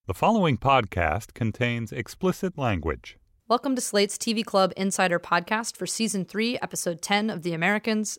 The following podcast contains explicit language. Welcome to Slate's TV Club Insider Podcast for season three, episode 10 of The Americans,